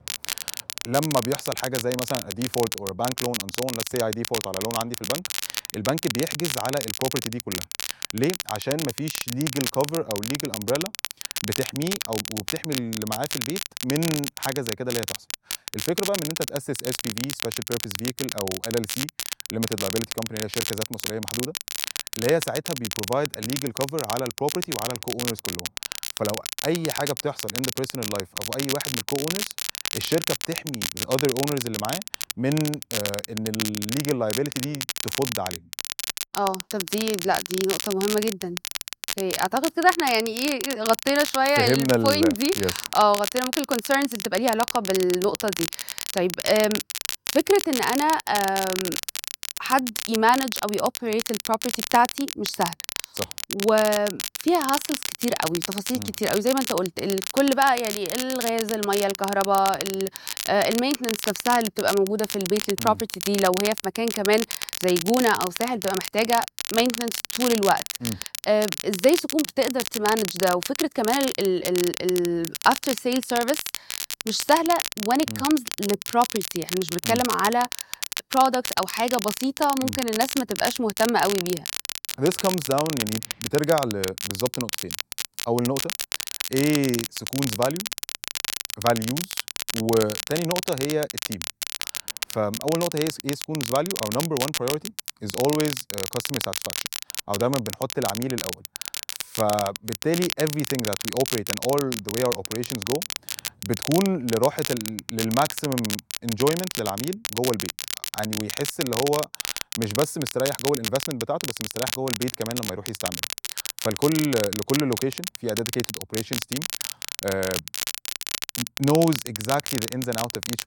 لما بيحصل حاجه زي مثلا ديفولت اور بانك لون اند سو ليتس سي اي ديفولت على لون عندي في البنك البنك بيحجز على البروبرتي دي كلها ليه عشان ما فيش ليجل كفر او ليجل امبريلا بتحميه او وبتحمي اللي معاه في البيت من حاجه زي كده اللي هي تحصل الفكره بقى من ان انت تاسس اس بي في سبيشال بيربز فيكل او ال ال سي ليميتد لايبيليتي كمباني اللي هي شركه ذات مسؤوليه محدوده اللي هي ساعتها بيبروفايد الليجل كفر على البروبرتي وعلى الكو اونرز كلهم فلو اي حاجه بتحصل ان ذا بيرسونال لايف او اي واحد من الكو اونرز الشركه بتحمي ذا اذر اونرز اللي معاه من ان الليجل لايبيلتي اللي دي تفض عليهم اه طب دي لا دي نقطه مهمه جدا اعتقد كده احنا يعني ايه غطينا شويه البوينت ال... دي yes. اه غطينا ممكن الكونسرنز اللي تبقى ليها علاقه بالنقطه دي طيب فكره ان انا حد يمانج او يوبريت البروبرتي بتاعتي مش سهل صح وفيها هاسلز كتير قوي تفاصيل كتير قوي زي ما انت قلت الكل بقى يعني الغاز الميه الكهرباء uh, المينتنس نفسها اللي بتبقى موجوده في البيت للبروبرتي دي لو هي في مكان كمان زي جونه او ساحل تبقى محتاجه مينتنس طول الوقت uh, ازاي سكون بتقدر تمانج ده وفكره كمان الافتر سيل سيرفيس مش سهله وان ات كمز للبروبرتي احنا مش بنتكلم م. على برودكت او حاجه بسيطه ممكن الناس ما تبقاش مهتمه قوي بيها. This comes down يعني بترجع ل... بالظبط نقطتين أول نقطة إيه سكونز فاليو؟ فاليوز وتاني نقطة هي التيم. فأول نقطة هي إيه سكونز فاليو؟ Our number one priority is always customer satisfaction. أو دايما بنحط العميل الأول. فبالتالي everything that we operate and all the way our operations go. بتكون لراحه للماكسيمم انجويمنت للعميل جوه البيت يعني ويحس اللي هو مش بس مستريح جوه الانفستمنت بتاعته بس مستريح جوه البيت كمان لما يروح يستعمله فالكل لكل لوكيشن في اديتيد اوبريشنز تيم نوز اكزاكتلي ذا ins and اوت اوف ايتش